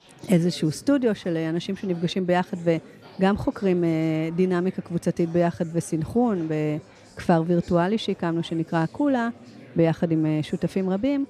איזשהו סטודיו של אנשים שנפגשים ביחד וגם חוקרים דינמיקה קבוצתית ביחד וסינכרון בכפר וירטואלי שהקמנו שנקרא אקולה, ביחד עם שותפים רבים.